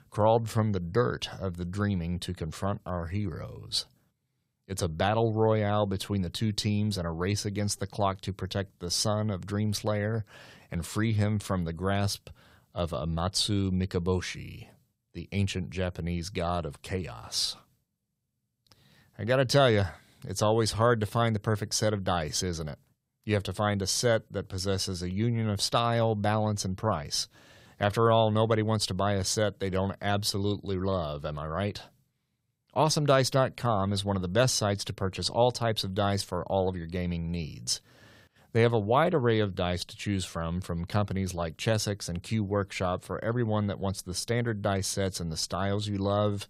crawled from the dirt of the dreaming to confront our heroes it's a battle royale between the two teams and a race against the clock to protect the son of dreamslayer and free him from the grasp of Amatsu Mikaboshi, the ancient Japanese god of chaos. I gotta tell you, it's always hard to find the perfect set of dice, isn't it? You have to find a set that possesses a union of style, balance, and price. After all, nobody wants to buy a set they don't absolutely love, am I right? AwesomeDice.com is one of the best sites to purchase all types of dice for all of your gaming needs. They have a wide array of dice to choose from, from companies like Chessex and Q Workshop for everyone that wants the standard dice sets and the styles you love